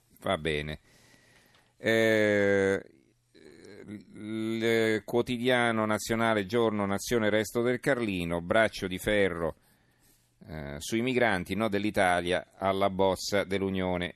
Va bene. Eh, il quotidiano nazionale, giorno, nazione, resto del Carlino, braccio di ferro. Sui migranti, no, dell'Italia alla bozza dell'Unione